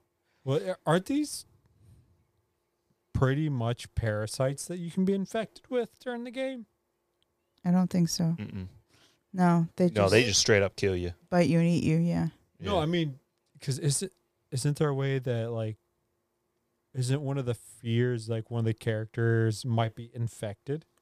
Well, aren't these pretty much parasites that you can be infected with during the game? I don't think so. Mm-mm. No, they just no, they just straight up kill you, bite you and eat you. Yeah. yeah. No, I mean, because is it. Isn't there a way that like, isn't one of the fears like one of the characters might be infected?